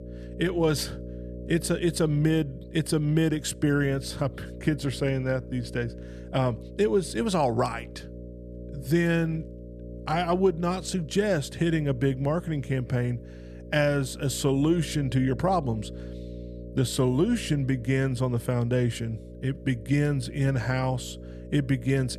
it was it's a it's a mid, it's a mid experience." Kids are saying that these days. Um, it was it was all right. Then I I would not suggest hitting a big marketing campaign as a solution to your problems. The solution begins on the foundation. It begins in-house. It begins